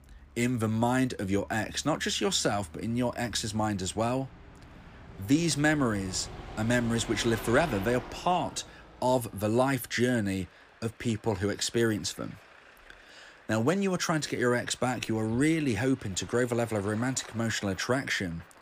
in the mind of your ex, not just yourself, but in your ex's mind as well. These memories are memories which live forever. They are part of the life journey of people who experience them. Now, when you are trying to get your ex back, you are really hoping to grow the level of romantic emotional attraction.